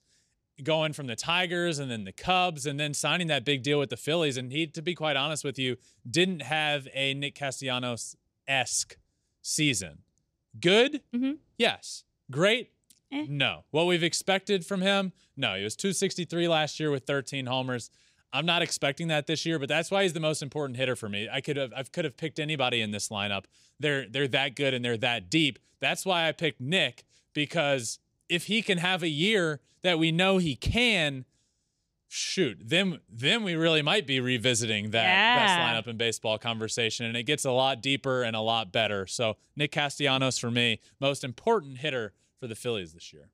going from the Tigers and then the Cubs and then signing that big deal with the Phillies. And he, to be quite honest with you, didn't have a Nick Castellanos esque season. Good. Mm-hmm. Yes. Great. No. What we've expected from him, no, he was 263 last year with 13 homers. I'm not expecting that this year, but that's why he's the most important hitter for me. I could have, I could have picked anybody in this lineup. They're they're that good and they're that deep. That's why I picked Nick, because if he can have a year that we know he can, shoot, then then we really might be revisiting that yeah. best lineup in baseball conversation. And it gets a lot deeper and a lot better. So Nick Castellanos for me, most important hitter. For the Phillies this year.